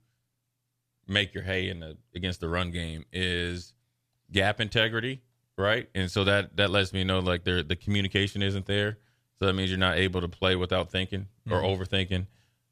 make your hay in the against the run game, is Gap integrity, right? And so that that lets me know like there the communication isn't there. So that means you're not able to play without thinking or mm-hmm. overthinking.